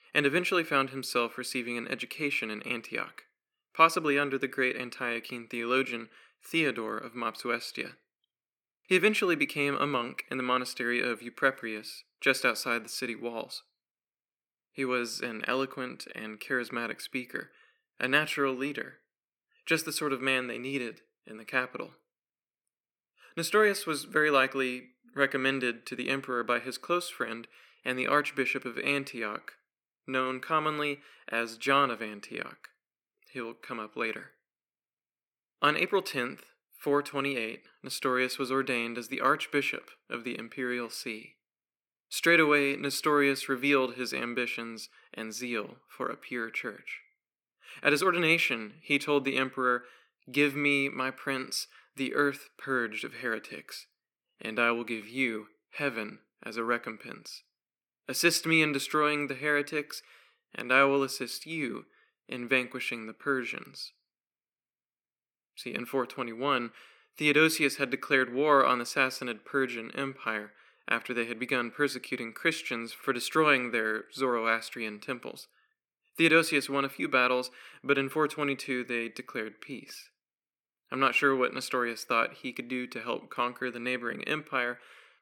and eventually found himself receiving an education in antioch possibly under the great antiochene theologian theodore of mopsuestia. he eventually became a monk in the monastery of eupreprius just outside the city walls he was an eloquent and charismatic speaker a natural leader just the sort of man they needed in the capital. Nestorius was very likely recommended to the Emperor by his close friend and the Archbishop of Antioch, known commonly as John of Antioch. He'll come up later on April tenth, four twenty eight Nestorius was ordained as the Archbishop of the Imperial See. straightway. Nestorius revealed his ambitions and zeal for a pure church at his ordination. He told the Emperor, "Give me my prince." the earth purged of heretics and i will give you heaven as a recompense assist me in destroying the heretics and i will assist you in vanquishing the persians see in 421 theodosius had declared war on the sassanid persian empire after they had begun persecuting christians for destroying their zoroastrian temples theodosius won a few battles but in 422 they declared peace I'm not sure what Nestorius thought he could do to help conquer the neighbouring empire,